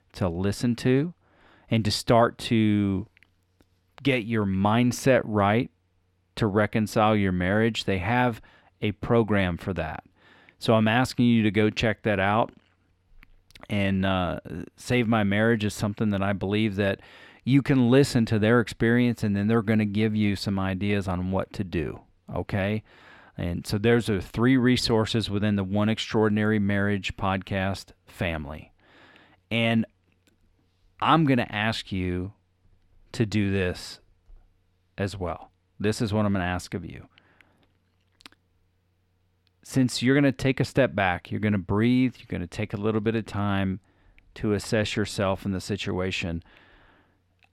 to listen to and to start to get your mindset right to reconcile your marriage they have a program for that so i'm asking you to go check that out and uh, save my marriage is something that i believe that you can listen to their experience and then they're going to give you some ideas on what to do okay and so, there's a three resources within the one extraordinary marriage podcast family, and I'm going to ask you to do this as well. This is what I'm going to ask of you. Since you're going to take a step back, you're going to breathe, you're going to take a little bit of time to assess yourself in the situation.